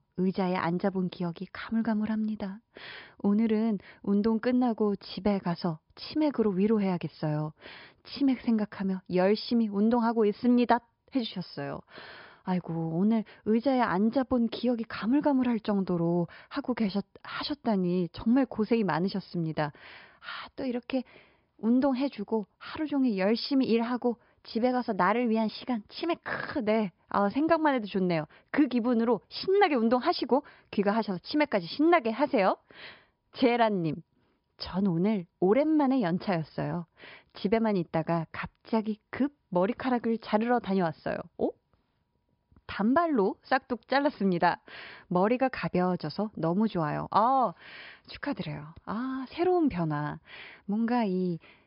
의자에 앉아본 기억이 가물가물합니다. 오늘은 운동 끝나고 집에 가서 치맥으로 위로해야겠어요. 치맥 생각하며 열심히 운동하고 있습니다. 해주셨어요. 아이고 오늘 의자에 앉아본 기억이 가물가물할 정도로 하고 계셨 하셨다니 정말 고생이 많으셨습니다. 아또 이렇게 운동해주고 하루 종일 열심히 일하고 집에 가서 나를 위한 시간 치맥 크네. 아 생각만 해도 좋네요. 그 기분으로 신나게 운동하시고 귀가 하셔서 치맥까지 신나게 하세요. 제라님, 전 오늘 오랜만에 연차였어요. 집에만 있다가 갑자기 급 머리카락을 자르러 다녀왔어요. 어? 단발로 싹둑 잘랐습니다. 머리가 가벼워져서 너무 좋아요. 아, 축하드려요. 아, 새로운 변화. 뭔가 이